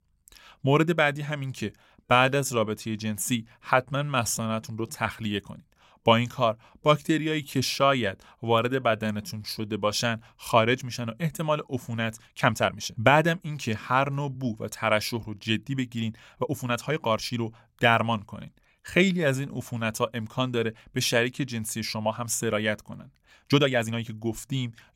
مورد بعدی همین که بعد از رابطه جنسی حتما مسانتون رو تخلیه کنید با این کار باکتریایی که شاید وارد بدنتون شده باشن خارج میشن و احتمال عفونت کمتر میشه بعدم اینکه هر نوع بو و ترشح رو جدی بگیرین و عفونت های قارشی رو درمان کنین خیلی از این عفونت ها امکان داره به شریک جنسی شما هم سرایت کنن جدایی از اینایی که گفتیم